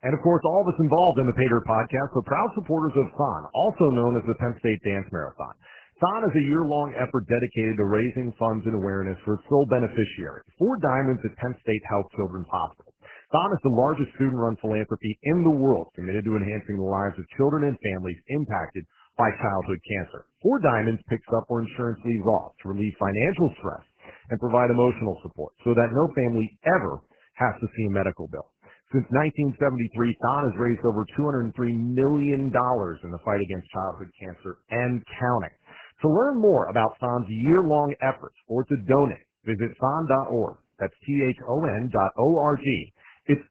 And of course, all of us involved in the Pater podcast are proud supporters of Thon, also known as the Penn State Dance Marathon. Thon is a year long effort dedicated to raising funds and awareness for its sole beneficiary, Four Diamonds at Penn State Health Children's Hospital. Thon is the largest student run philanthropy in the world committed to enhancing the lives of children and families impacted by childhood cancer. Four Diamonds picks up where insurance leaves off to relieve financial stress and provide emotional support so that no family ever has to see a medical bill. Since 1973, Thon has raised over $203 million in the fight against childhood cancer and counting. To learn more about Thon's year-long efforts or to donate, visit thon.org. That's T-H-O-N dot O-R-G. It's